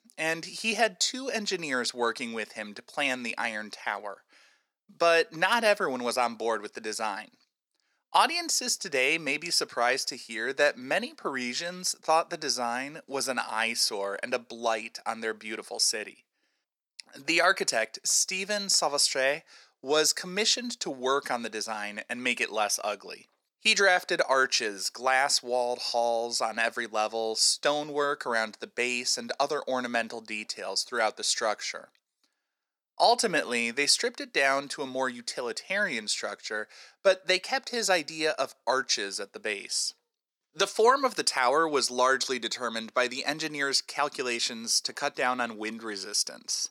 and he had two engineers working with him to plan the Iron Tower, but not everyone was on board with the design. Audiences today may be surprised to hear that many Parisians thought the design was an eyesore and a blight on their beautiful city. The architect, Stephen Savastre, was commissioned to work on the design and make it less ugly. He drafted arches, glass walled halls on every level, stonework around the base, and other ornamental details throughout the structure. Ultimately, they stripped it down to a more utilitarian structure, but they kept his idea of arches at the base. The form of the tower was largely determined by the engineers' calculations to cut down on wind resistance.